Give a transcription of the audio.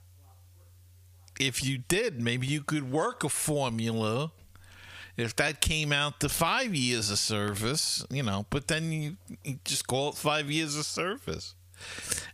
If you did, maybe you could work a formula. If that came out to five years of service, you know, but then you, you just call it five years of service